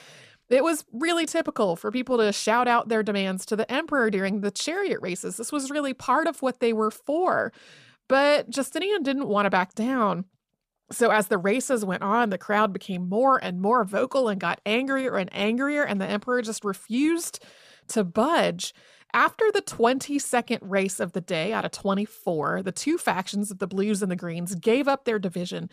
It was really typical for people to shout out their demands to the emperor during the chariot races. This was really part of what they were for. But Justinian didn't want to back down. So, as the races went on, the crowd became more and more vocal and got angrier and angrier, and the emperor just refused to budge. After the 22nd race of the day out of 24, the two factions of the Blues and the Greens gave up their division.